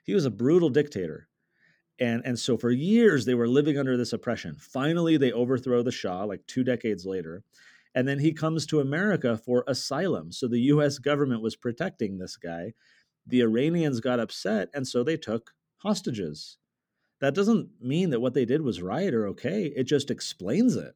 he was a brutal dictator and, and so for years, they were living under this oppression. Finally, they overthrow the Shah like two decades later. And then he comes to America for asylum. So the US government was protecting this guy. The Iranians got upset, and so they took hostages. That doesn't mean that what they did was right or okay. It just explains it,